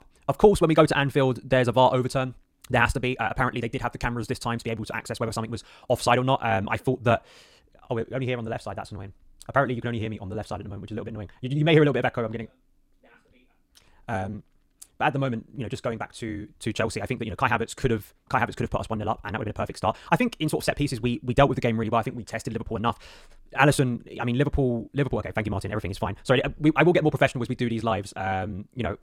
of course, when we go to anfield, there's a var overturn. there has to be. Uh, apparently, they did have the cameras this time to be able to access whether something was offside or not. Um, i thought that, oh, we're only here on the left side. that's annoying. apparently, you can only hear me on the left side at the moment, which is a little bit annoying. you, you may hear a little bit of echo. i'm getting. Um, at the moment, you know, just going back to to Chelsea, I think that you know Kai Havertz could have Kai Havertz could have put us one nil up, and that would have been a perfect start. I think in sort of set pieces, we we dealt with the game really well. I think we tested Liverpool enough. Allison, I mean Liverpool, Liverpool. Okay, thank you, Martin. Everything is fine. Sorry, we I will get more professional as we do these lives. um, You know,